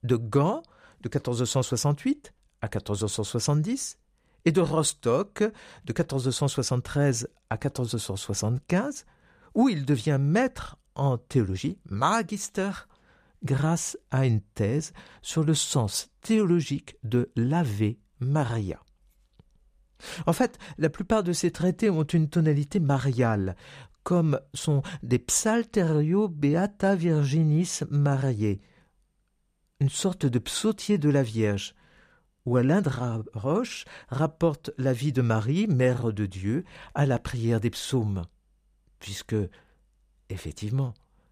de Gand de 1468, à 1470, et de Rostock de 1473 à 1475, où il devient maître en théologie, magister, grâce à une thèse sur le sens théologique de l'ave Maria. En fait, la plupart de ses traités ont une tonalité mariale, comme sont des psalterio beata virginis mariae, une sorte de psautier de la Vierge, Alindra Roche rapporte la vie de Marie, mère de Dieu, à la prière des psaumes, puisque effectivement,